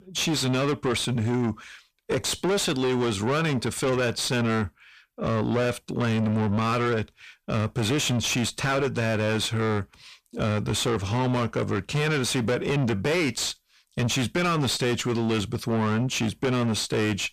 she's another person who explicitly was running to fill that center uh, left lane, the more moderate uh, position. She's touted that as her. Uh, the sort of hallmark of her candidacy, but in debates, and she's been on the stage with Elizabeth Warren. She's been on the stage.